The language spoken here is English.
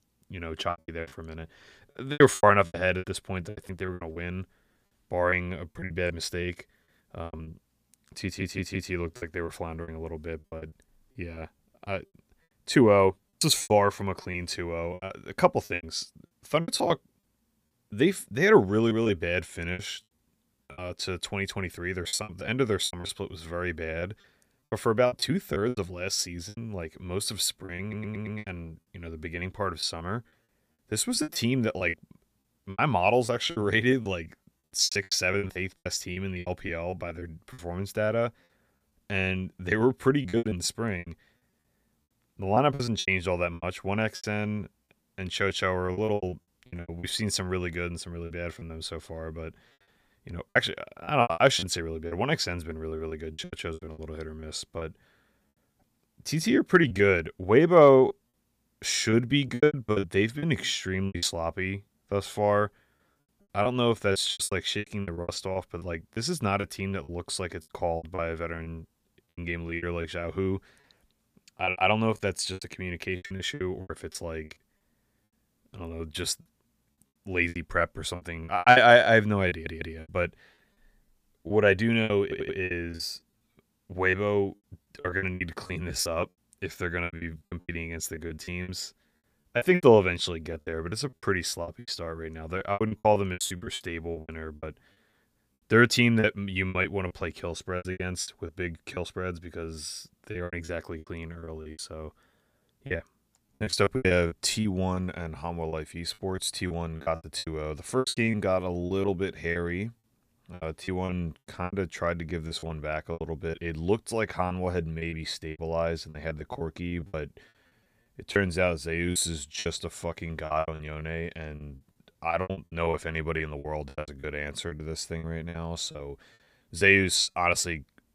you know choppy there for a minute they were far enough ahead at this point that i think they were going to win barring a pretty bad mistake um, tt looked like they were floundering a little bit but yeah uh, 2-0 this is far from a clean 2-0 uh, a couple things thunder talk they've, they had a really really bad finish uh, to 2023 Their sum- the end of their summer split was very bad but for about two-thirds of last season like most of spring and you know the beginning part of summer this was a team that like my models actually rated like sixth, seventh, eighth best team in the LPL by their performance data. And they were pretty good in the spring. The lineup hasn't changed all that much. 1XN and Chocho Cho are a little, you know, we've seen some really good and some really bad from them so far, but you know, actually, I don't know, I shouldn't say really bad. One XN's been really, really good. Chocho's been a little hit or miss, but TT are pretty good. Weibo should be good but they've been extremely sloppy thus far i don't know if that's just like shaking the rust off but like this is not a team that looks like it's called by a veteran in-game leader like zhao hu i, I don't know if that's just a communication issue or if it's like i don't know just lazy prep or something I, I i have no idea but what i do know is weibo are gonna need to clean this up if they're gonna be competing against the good teams I think they'll eventually get there, but it's a pretty sloppy start right now. They're, I wouldn't call them a super stable winner, but they're a team that you might want to play kill spreads against with big kill spreads because they aren't exactly clean early. So, yeah. Next up, we have T1 and Hanwa Life Esports. T1 got the 2 0. The first game got a little bit hairy. Uh, T1 kind of tried to give this one back a little bit. It looked like Hanwa had maybe stabilized and they had the corky, but. It turns out Zeus is just a fucking god on Yone, and I don't know if anybody in the world has a good answer to this thing right now. So Zeus honestly